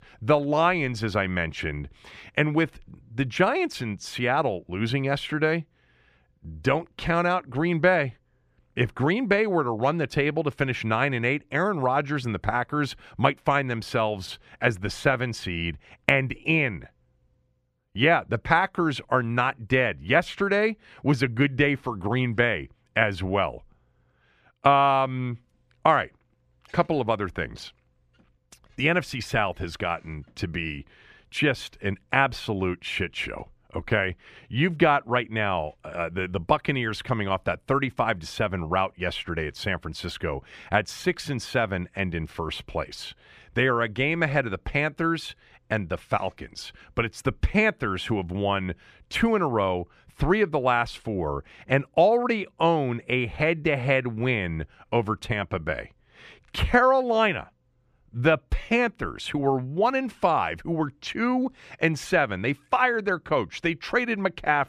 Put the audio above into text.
the Lions, as I mentioned. And with the Giants in Seattle losing yesterday, don't count out Green Bay. If Green Bay were to run the table to finish nine and eight, Aaron Rodgers and the Packers might find themselves as the seven seed and in. Yeah, the Packers are not dead. Yesterday was a good day for Green Bay as well. Um all right. Couple of other things. The NFC South has gotten to be just an absolute shit show, okay? You've got right now uh, the the Buccaneers coming off that 35 to 7 route yesterday at San Francisco at 6 and 7 and in first place. They are a game ahead of the Panthers and the Falcons, but it's the Panthers who have won two in a row, three of the last four, and already own a head to head win over Tampa Bay. Carolina, the Panthers, who were one and five, who were two and seven, they fired their coach. They traded